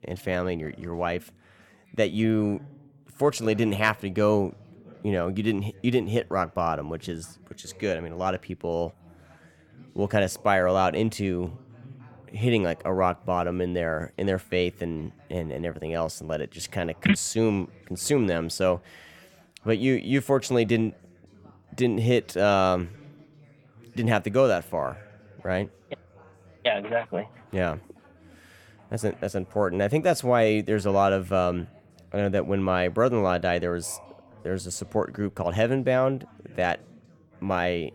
and family and your, your wife, that you fortunately didn't have to go you know you didn't you didn't hit rock bottom which is which is good i mean a lot of people will kind of spiral out into hitting like a rock bottom in their in their faith and and, and everything else and let it just kind of consume consume them so but you you fortunately didn't didn't hit um didn't have to go that far right yeah exactly yeah that's, that's important i think that's why there's a lot of um i know that when my brother-in-law died there was there's a support group called heavenbound that my